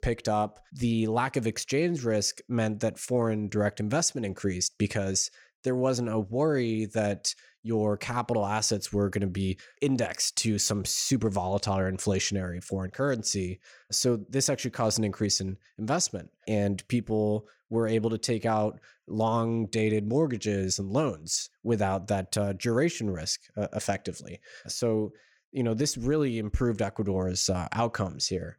picked up. The lack of exchange risk meant that foreign direct investment increased because there wasn't a worry that your capital assets were going to be indexed to some super volatile or inflationary foreign currency so this actually caused an increase in investment and people were able to take out long dated mortgages and loans without that uh, duration risk uh, effectively so you know this really improved ecuador's uh, outcomes here